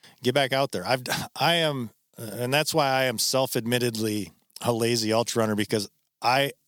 Get back out there. I've, I am, and that's why I am self-admittedly a lazy ultra runner because I,